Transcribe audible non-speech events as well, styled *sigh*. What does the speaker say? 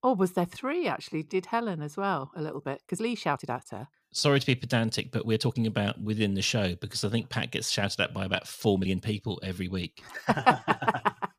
Oh, was there three, actually? Did Helen as well, a little bit, because Lee shouted at her. Sorry to be pedantic, but we're talking about within the show because I think Pat gets shouted at by about four million people every week. *laughs*